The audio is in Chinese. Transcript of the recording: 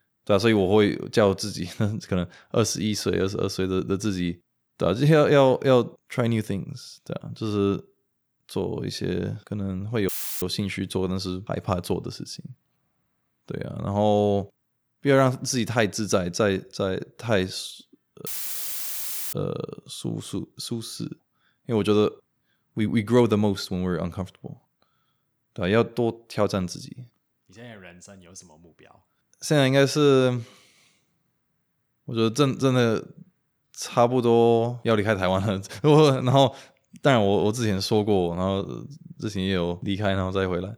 对啊，所以我会叫自己可能二十一岁、二十二岁的的自己，对啊，就要要要 try new things，对啊，就是做一些可能会有兴趣做，但是害怕做的事情。对啊，然后。不要让自己太自在、在在太呃舒呃舒舒舒适，因为我觉得 we we grow the most when we're uncomfortable，对要多挑战自己。你现在人生有什么目标？现在应该是，我觉得真真的差不多要离开台湾了。然后，当然我我之前说过，然后之前也有离开，然后再回来